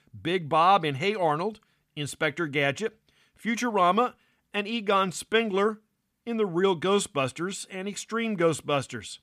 Big Bob in Hey Arnold, Inspector Gadget, Futurama, and Egon Spengler in The Real Ghostbusters and Extreme Ghostbusters.